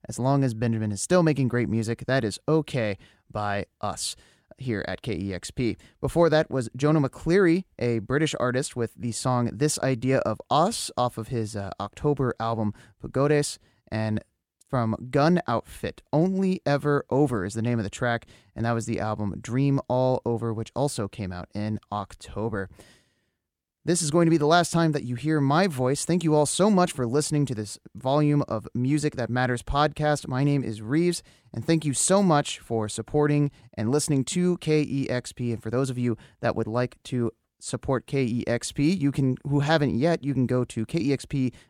as long as Benjamin is still making great music, that is okay by us. Here at KEXP. Before that was Jonah McCleary, a British artist with the song This Idea of Us off of his uh, October album Pagodes and from Gun Outfit. Only Ever Over is the name of the track, and that was the album Dream All Over, which also came out in October. This is going to be the last time that you hear my voice. Thank you all so much for listening to this volume of Music That Matters podcast. My name is Reeves, and thank you so much for supporting and listening to KEXP. And for those of you that would like to, support kexp you can who haven't yet you can go to